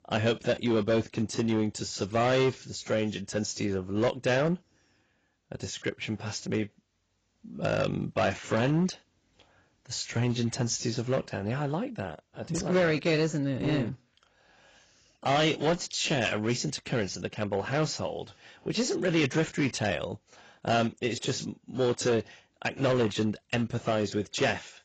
i hope that you are both continuing to survive the strange intensities of lockdown a description passed to me um, by a friend the Strange Intensities of Lockdown. Yeah, I like that. I do it's like very that. good, isn't it? Yeah. Mm. I wanted to share a recent occurrence in the Campbell household, which isn't really a driftery tale. Um, it's just more to acknowledge and empathise with Jeff,